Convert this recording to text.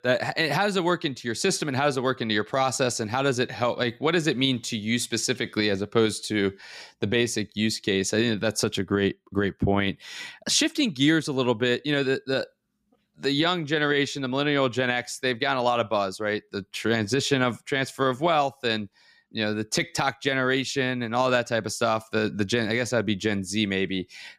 that, how does it work into your system, and how does it work into your process, and how does it help? Like, what does it mean to you specifically, as opposed to the basic use case? I think that's such a great great point. Shifting gears a little bit, you know the the. The young generation, the millennial Gen X, they've gotten a lot of buzz, right? The transition of transfer of wealth, and you know the TikTok generation and all that type of stuff. The the Gen, I guess that'd be Gen Z, maybe.